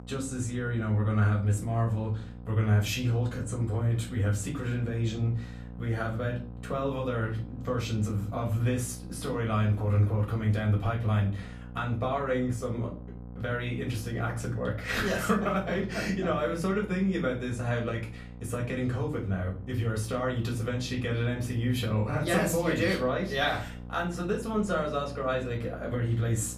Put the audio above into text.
just this year, you know, we're going to have Miss Marvel, we're going to have She Hulk at some point, we have Secret Invasion, we have about 12 other versions of, of this storyline, quote unquote, coming down the pipeline. And barring some. Very interesting accent work. Yes, right. You know, I was sort of thinking about this: how, like, it's like getting COVID now. If you're a star, you just eventually get an MCU show at yes, some point, you do. right? Yeah. And so this one stars Oscar Isaac, where he plays uh,